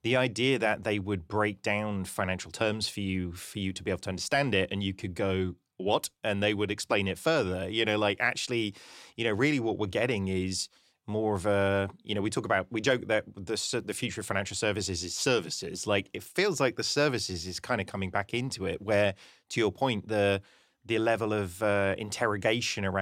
the idea that they would break down financial terms for you, for you to be able to understand it, and you could go, what? And they would explain it further, you know, like actually, you know, really what we're getting is. More of a, you know, we talk about, we joke that the the future of financial services is services. Like it feels like the services is kind of coming back into it. Where to your point, the the level of uh, interrogation